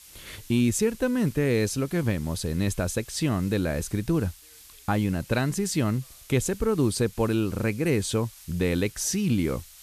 Y ciertamente es lo que vemos en esta sección de la escritura. Hay una transición que se produce por el regreso del exilio.